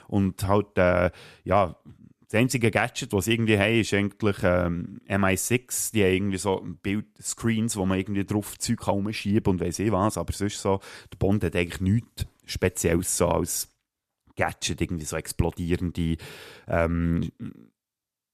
Und halt äh, ja, das einzige Gadget, das irgendwie haben, ist eigentlich ähm, MI6. Die haben irgendwie so Bildscreens, wo man irgendwie drauf Sachen rumschiebt und weiß ich was. Aber so ist so, der Bond hat eigentlich nichts speziell so als Gadget, irgendwie so explodierende ähm...